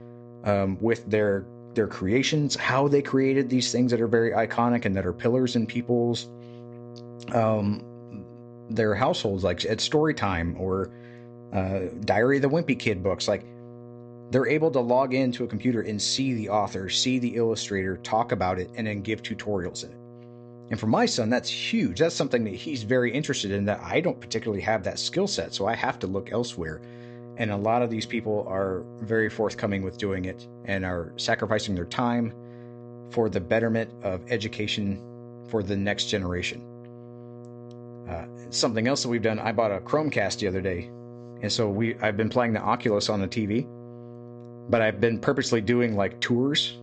with their their creations how they created these things that are very iconic and that are pillars in people's um their households like at story time or uh, diary of the wimpy kid books like they're able to log into a computer and see the author, see the illustrator, talk about it, and then give tutorials in it. And for my son, that's huge. That's something that he's very interested in. That I don't particularly have that skill set, so I have to look elsewhere. And a lot of these people are very forthcoming with doing it and are sacrificing their time for the betterment of education for the next generation. Uh, something else that we've done: I bought a Chromecast the other day, and so we I've been playing the Oculus on the TV but I've been purposely doing like tours